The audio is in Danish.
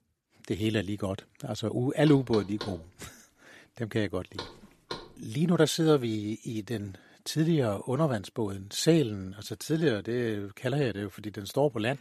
Det hele er lige godt. Altså, alle ubåde er gode. Dem kan jeg godt lide. Lige nu der sidder vi i den tidligere undervandsbåden, Salen. Altså tidligere, det kalder jeg det jo, fordi den står på land.